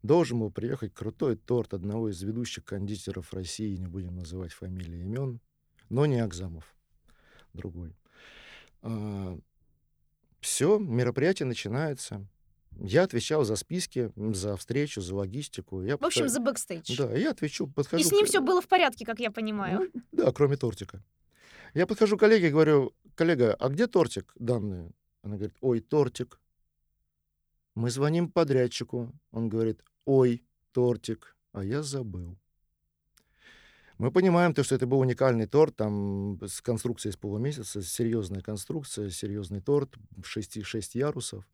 Должен был приехать крутой торт одного из ведущих кондитеров России не будем называть фамилии имен, но не Акзамов другой. А, все, мероприятие начинается. Я отвечал за списки, за встречу, за логистику. Я в общем, за подхожу... да, бэкстейдж. И с ним к... все было в порядке, как я понимаю. Ну, да, кроме тортика. Я подхожу к коллеге и говорю: коллега, а где тортик? Данные? Она говорит: ой, тортик. Мы звоним подрядчику. Он говорит, ой, тортик, а я забыл. Мы понимаем, то, что это был уникальный торт, там с конструкцией из полумесяца, серьезная конструкция, серьезный торт, 6, 6 ярусов.